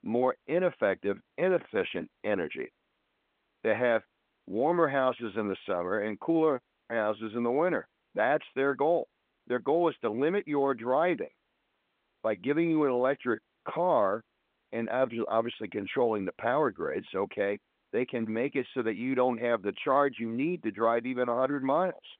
more ineffective, inefficient energy, to have warmer houses in the summer and cooler. Houses in the winter. That's their goal. Their goal is to limit your driving by giving you an electric car and obviously controlling the power grids. Okay, they can make it so that you don't have the charge you need to drive even a hundred miles.